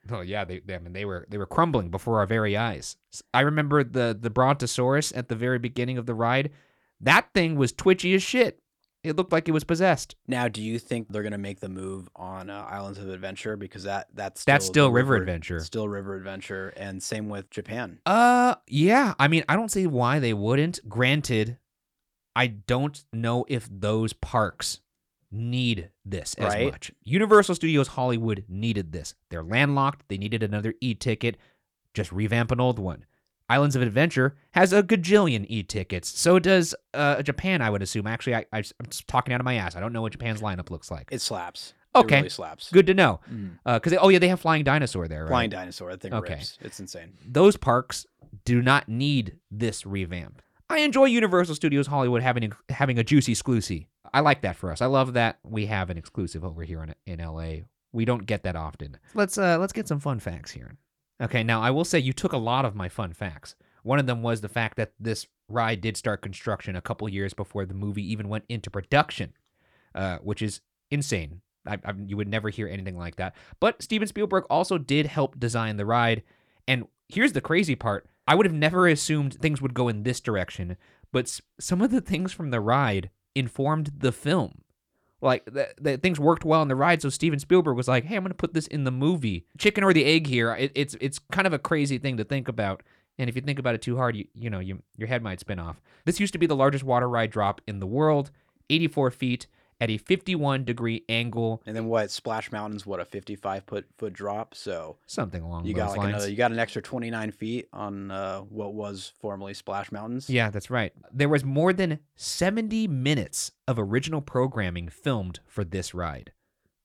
Oh yeah, they. they, I mean, they were they were crumbling before our very eyes. I remember the, the Brontosaurus at the very beginning of the ride. That thing was twitchy as shit. It looked like it was possessed. Now, do you think they're gonna make the move on uh, Islands of Adventure because that that's that's still, still River Adventure, still River Adventure, and same with Japan. Uh, yeah. I mean, I don't see why they wouldn't. Granted i don't know if those parks need this right? as much universal studios hollywood needed this they're landlocked they needed another e-ticket just revamp an old one islands of adventure has a gajillion e-tickets so does uh, japan i would assume actually I, i'm just talking out of my ass i don't know what japan's lineup looks like it slaps okay it really slaps good to know because mm. uh, oh yeah they have flying dinosaur there right? flying dinosaur i think okay rips. it's insane those parks do not need this revamp I enjoy Universal Studios Hollywood having having a juicy exclusive. I like that for us. I love that we have an exclusive over here in L.A. We don't get that often. Let's uh, let's get some fun facts here. Okay, now I will say you took a lot of my fun facts. One of them was the fact that this ride did start construction a couple years before the movie even went into production, uh, which is insane. I, I, you would never hear anything like that. But Steven Spielberg also did help design the ride, and here's the crazy part i would have never assumed things would go in this direction but some of the things from the ride informed the film like the, the things worked well in the ride so steven spielberg was like hey i'm going to put this in the movie chicken or the egg here it, it's it's kind of a crazy thing to think about and if you think about it too hard you, you know you, your head might spin off this used to be the largest water ride drop in the world 84 feet at a 51 degree angle and then what splash mountains what a 55 foot foot drop so something along you those got like lines. another you got an extra 29 feet on uh, what was formerly splash mountains yeah that's right there was more than 70 minutes of original programming filmed for this ride